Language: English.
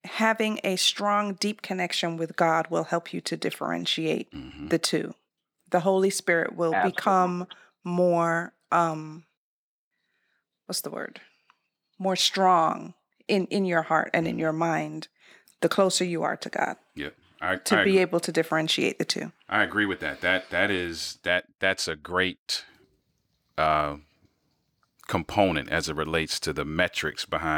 having a strong deep connection with god will help you to differentiate mm-hmm. the two the holy spirit will Absolutely. become more um what's the word more strong in in your heart and mm-hmm. in your mind the closer you are to god yeah I, to I be agree. able to differentiate the two i agree with that that that is that that's a great uh Component as it relates to the metrics